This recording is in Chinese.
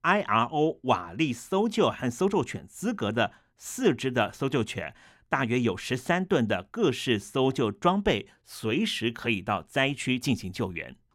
IRO 瓦力搜救和搜救犬资格的四只的搜救犬，大约有十三吨的各式搜救装备，随时可以到灾区进行救援。